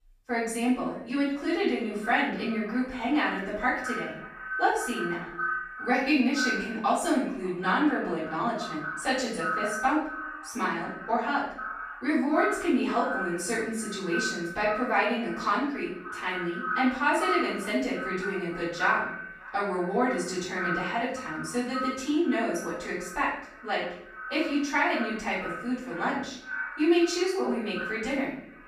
For example, you included a new friend in your group hangout at the park today. Love seeing that. Recognition can also include nonverbal acknowledgement, such as a fist bump, smile, or hug. Rewards can be helpful in certain situations by providing a concrete, timely, and positive incentive for doing a good job. A reward is determined ahead of time so that the teen knows what to expect, like, if you try a new type of food for lunch, you may choose what we make for dinner.